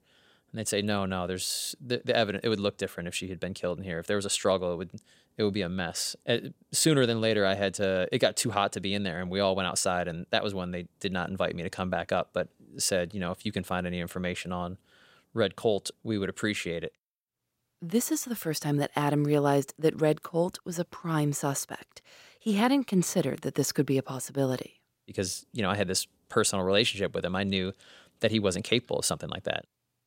And they'd say, no, no, there's the, the evidence. It would look different if she had been killed in here. If there was a struggle, it would, it would be a mess. And sooner than later, I had to, it got too hot to be in there, and we all went outside. And that was when they did not invite me to come back up, but said, you know, if you can find any information on Red Colt, we would appreciate it. This is the first time that Adam realized that Red Colt was a prime suspect. He hadn't considered that this could be a possibility. Because, you know, I had this personal relationship with him, I knew that he wasn't capable of something like that.